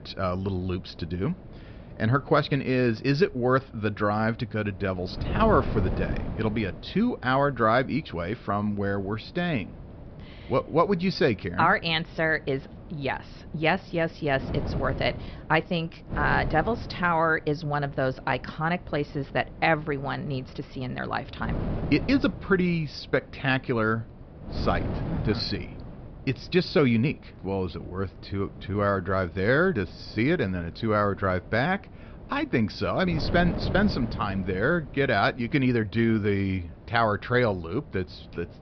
uh, little loops to do. And her question is, is it worth the drive to go to Devil's Tower for the day? It'll be a 2-hour drive each way from where we're staying. What what would you say, Karen? Our answer is Yes, yes, yes, yes. It's worth it. I think uh, Devil's Tower is one of those iconic places that everyone needs to see in their lifetime. It is a pretty spectacular sight mm-hmm. to see. It's just so unique. Well, is it worth a two, two-hour drive there to see it, and then a two-hour drive back? I think so. I mean, spend spend some time there. Get out. You can either do the tower trail loop. That's that's